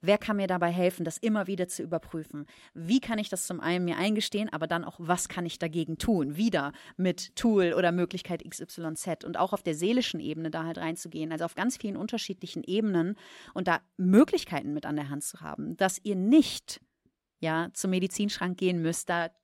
Wer kann mir dabei helfen, das immer wieder zu überprüfen? Wie kann ich das zum einen mir eingestehen, aber dann auch, was kann ich dagegen tun, wieder mit Tool oder Möglichkeit XYZ und auch auf der seelischen Ebene da halt reinzugehen, also auf ganz vielen unterschiedlichen Ebenen und da Möglichkeiten mit an der Hand zu haben, dass ihr nicht. Ja, zum Medizinschrank gehen müsst, da